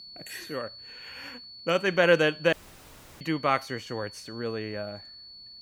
i sure nothing better than, than scooby-doo boxer shorts to really uh